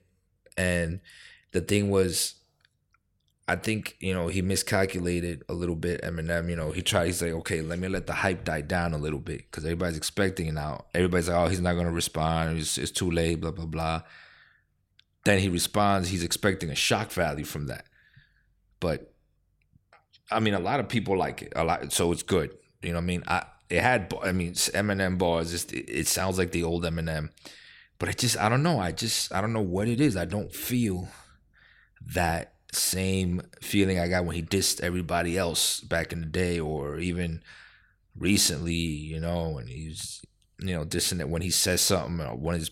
and the thing was, I think, you know, he miscalculated a little bit, Eminem. You know, he tried, he's like, okay, let me let the hype die down a little bit because everybody's expecting it now. Everybody's like, oh, he's not going to respond. It's, it's too late, blah, blah, blah. Then he responds, he's expecting a shock value from that. But, I mean, a lot of people like it. A lot, so it's good. You know what I mean? I, it had, I mean, Eminem bars, it, it sounds like the old Eminem. But I just, I don't know. I just, I don't know what it is. I don't feel. That same feeling I got when he dissed everybody else back in the day, or even recently, you know, and he's, you know, dissing it when he says something, you know, one of his